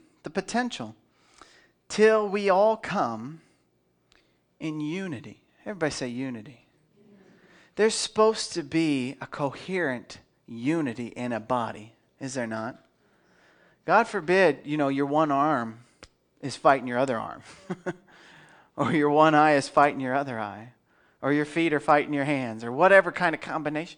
the potential till we all come in unity everybody say unity there's supposed to be a coherent unity in a body is there not god forbid you know your one arm is fighting your other arm or your one eye is fighting your other eye or your feet are fighting your hands or whatever kind of